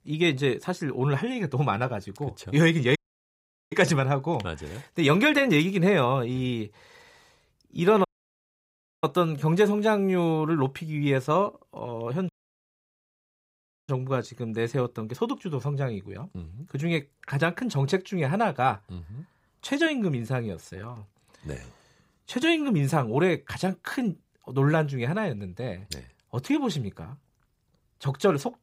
이게 이제 사실 오늘 할 얘기가 너무 많아 가지고 여기 여기까지 만하고 근데 연결된 얘기긴 해요. 이 이런 어떤 경제 성장률을 높이기 위해서 어현 정부가 지금 내세웠던 게 소득 주도 성장이고요. 그중에 가장 큰 정책 중에 하나가 음흠. 최저임금 인상이었어요. 네. 최저임금 인상 올해 가장 큰 논란 중에 하나였는데 네. 어떻게 보십니까? 적절